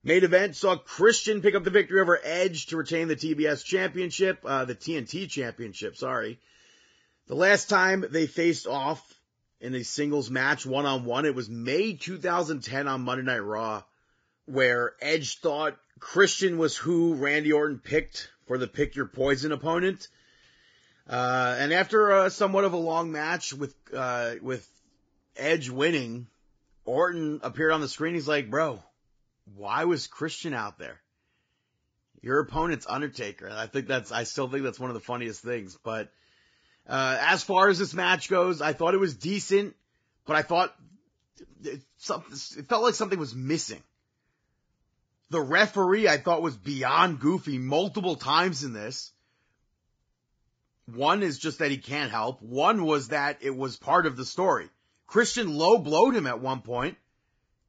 Made event saw Christian pick up the victory over Edge to retain the TBS championship, uh, the TNT championship, sorry. The last time they faced off in a singles match one on one, it was May 2010 on Monday Night Raw, where Edge thought christian was who randy orton picked for the pick your poison opponent uh, and after a, somewhat of a long match with, uh, with edge winning orton appeared on the screen he's like bro why was christian out there your opponent's undertaker i think that's i still think that's one of the funniest things but uh, as far as this match goes i thought it was decent but i thought it, it felt like something was missing the referee I thought was beyond goofy multiple times in this. One is just that he can't help. One was that it was part of the story. Christian low blowed him at one point,